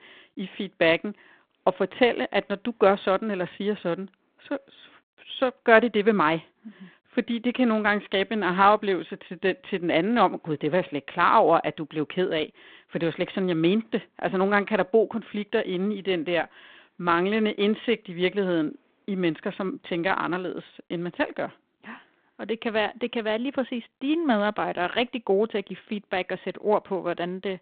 i feedbacken og fortælle, at når du gør sådan eller siger sådan, så, så, så gør det det ved mig. Mm-hmm. Fordi det kan nogle gange skabe en aha-oplevelse til den, til den anden om, at gud, det var jeg slet ikke klar over, at du blev ked af, for det var slet ikke sådan, jeg mente det. Altså nogle gange kan der bo konflikter inde i den der manglende indsigt i virkeligheden i mennesker, som tænker anderledes, end man selv gør. Og det kan, være, det kan være lige præcis dine medarbejdere er rigtig gode til at give feedback og sætte ord på, hvordan det